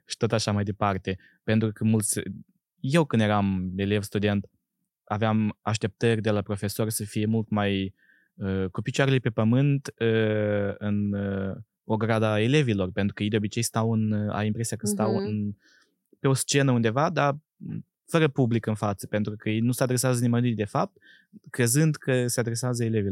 și tot așa mai departe. Pentru că mulți. Eu, când eram elev student, aveam așteptări de la profesor să fie mult mai cu picioarele pe pământ în o grada elevilor, pentru că ei de obicei stau în. Ai impresia că stau în, pe o scenă undeva, dar fără public în față, pentru că ei nu se adresează nimănui de fapt, crezând că se adresează